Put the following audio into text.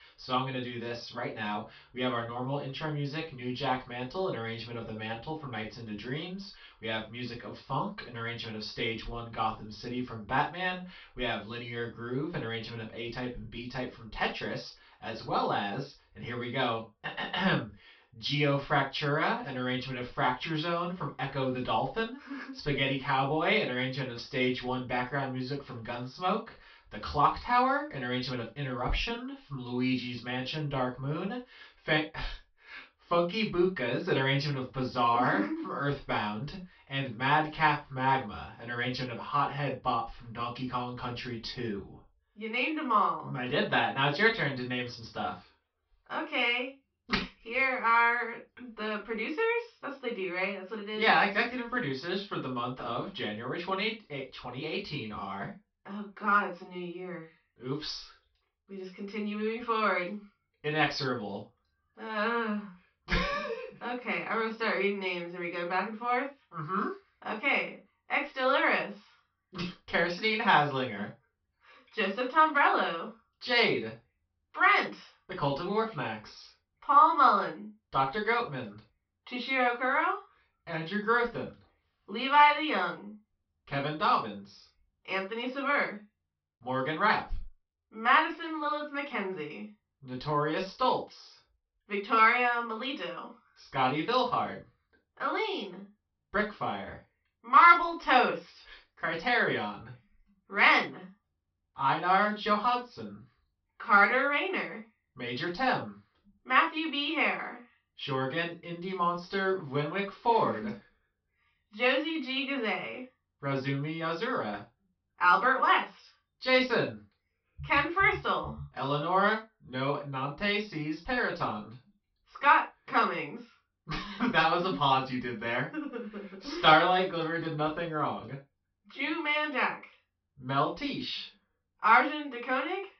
So I'm going to do this right now. We have our normal intro music, New Jack Mantle, an arrangement of the mantle from Nights into Dreams. We have music of funk, an arrangement of Stage One Gotham City from Batman. We have linear groove, an arrangement of A type and B type from Tetris, as well as, and here we go. Geofractura, an arrangement of Fracture Zone from Echo the Dolphin. Spaghetti Cowboy, an arrangement of Stage One background music from Gunsmoke. The Clock Tower, an arrangement of Interruption from Luigi's Mansion: Dark Moon. Fa- Funky Bucas, an arrangement of Bazaar from Earthbound. And Madcap Magma, an arrangement of Hothead Bop from Donkey Kong Country Two. You named them all. I did that. Now it's your turn to name some stuff. Okay. Here are the producers. That's what they do, right? That's what it is. Yeah, executive producers for the month of January 20- 2018 are... Oh, God, it's a new year. Oops. We just continue moving forward. Inexorable. Uh, okay, I'm going to start reading names. Are we going back and forth? Mm-hmm. Okay. Ex Delirious. Kerosene Haslinger. Joseph Tombrello. Jade. Brent. The Cult of Orphanax. Paul Mullen. Dr. Goatman. Toshiro Kuro. Andrew Grothen. Levi the Young. Kevin Dobbins. Anthony Sever. Morgan Rapp. Madison Lilith McKenzie. Notorious Stoltz, Victoria Melito. Scotty Vilhard. Aline. Brickfire. Marble Toast. Criterion. Wren. Einar Johansson. Carter Rayner. Major Tim. Matthew B. Hare. Jorgen Indie Monster Winwick Ford. Josie G. Gazay. Razumi Yazura. Albert West. Jason. Ken Fristel. Eleanor No Nante Sees Periton. Scott Cummings. that was a pause you did there. Starlight Glimmer did nothing wrong. Jew Manjack. Mel Tish. Arjun Konig,